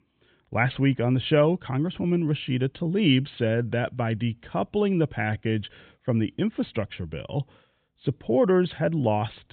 Last week on the show, Congresswoman Rashida Tlaib said that by decoupling the package from the infrastructure bill, supporters had lost